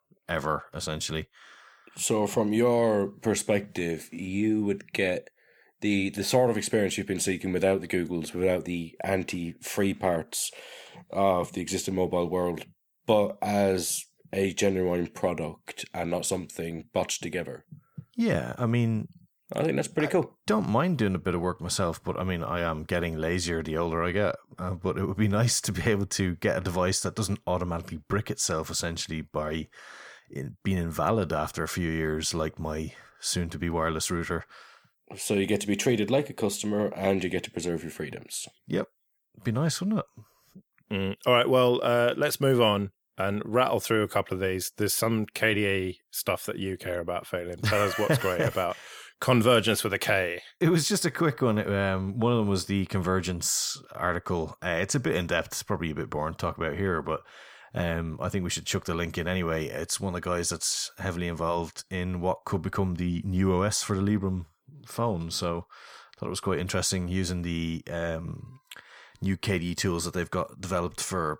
ever, essentially. So, from your perspective, you would get the the sort of experience you've been seeking without the Googles, without the anti-free parts of the existing mobile world, but as a genuine product and not something botched together. Yeah, I mean. I think that's pretty cool. I don't mind doing a bit of work myself, but I mean, I am getting lazier the older I get. Uh, but it would be nice to be able to get a device that doesn't automatically brick itself, essentially by in being invalid after a few years, like my soon-to-be wireless router. So you get to be treated like a customer, and you get to preserve your freedoms. Yep, It'd be nice would not? it? Mm. All right. Well, uh, let's move on and rattle through a couple of these. There's some KDA stuff that you care about, failing. Tell us what's great about convergence with a k it was just a quick one um, one of them was the convergence article uh, it's a bit in depth it's probably a bit boring to talk about here but um i think we should chuck the link in anyway it's one of the guys that's heavily involved in what could become the new os for the libram phone so i thought it was quite interesting using the um new kd tools that they've got developed for